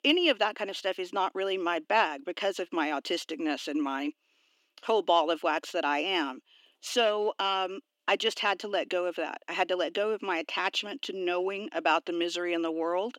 any of that kind of stuff is not really my bag because of my autisticness and my whole ball of wax that I am. So um, I just had to let go of that. I had to let go of my attachment to knowing about the misery in the world.